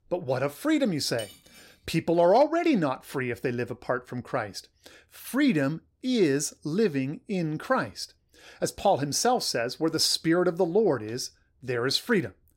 But what of freedom, you say? People are already not free if they live apart from Christ. Freedom is living in Christ. As Paul himself says, where the spirit of the Lord is, there is freedom.